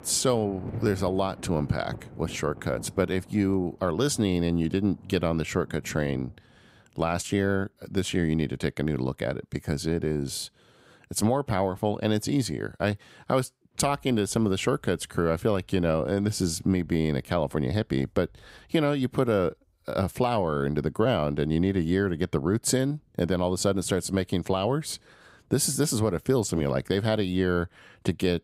so there's a lot to unpack with shortcuts but if you are listening and you didn't get on the shortcut train last year this year you need to take a new look at it because it is it's more powerful and it's easier i i was talking to some of the shortcuts crew i feel like you know and this is me being a california hippie but you know you put a, a flower into the ground and you need a year to get the roots in and then all of a sudden it starts making flowers this is this is what it feels to me like they've had a year to get